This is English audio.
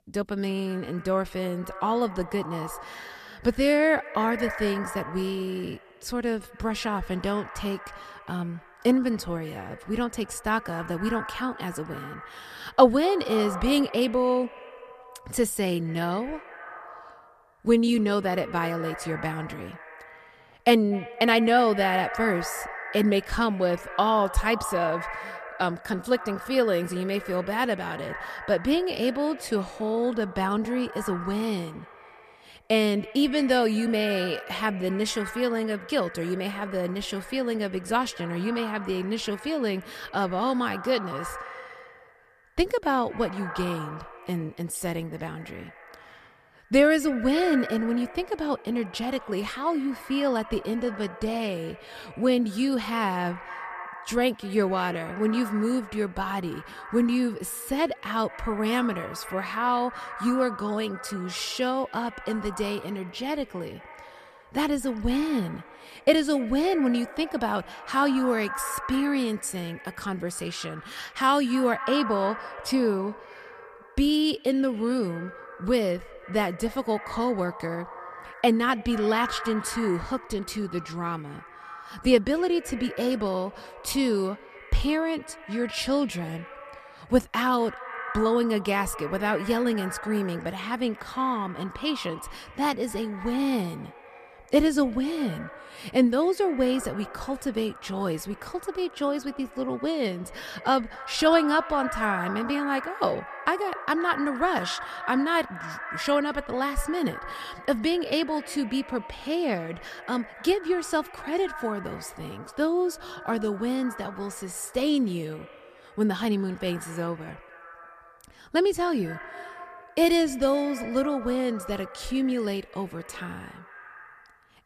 dopamine endorphins all of the goodness but there are the things that we sort of brush off and don't take um, inventory of we don't take stock of that we don't count as a win a win is being able to say no when you know that it violates your boundary and and i know that at first it may come with all types of um, conflicting feelings, and you may feel bad about it. But being able to hold a boundary is a win. And even though you may have the initial feeling of guilt, or you may have the initial feeling of exhaustion, or you may have the initial feeling of, oh my goodness, think about what you gained in, in setting the boundary. There is a win. And when you think about energetically, how you feel at the end of the day when you have drank your water, when you've moved your body, when you've set out parameters for how you are going to show up in the day energetically, that is a win. It is a win when you think about how you are experiencing a conversation, how you are able to be in the room with that difficult coworker and not be latched into hooked into the drama the ability to be able to parent your children without blowing a gasket without yelling and screaming but having calm and patience that is a win it is a win and those are ways that we cultivate joys we cultivate joys with these little wins of showing up on time and being like oh I got. I'm not in a rush. I'm not showing up at the last minute. Of being able to be prepared, um, give yourself credit for those things. Those are the winds that will sustain you when the honeymoon phase is over. Let me tell you, it is those little winds that accumulate over time,